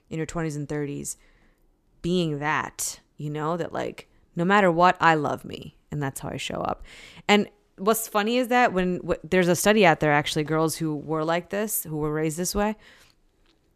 in your 20s and 30s being that you know that like no matter what i love me and that's how i show up and what's funny is that when wh- there's a study out there actually girls who were like this who were raised this way